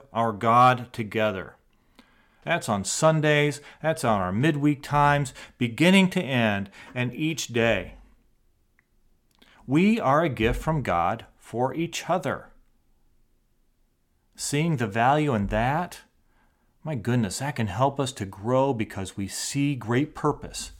our God together. That's on Sundays, that's on our midweek times, beginning to end, and each day. We are a gift from God for each other. Seeing the value in that. My goodness, that can help us to grow because we see great purpose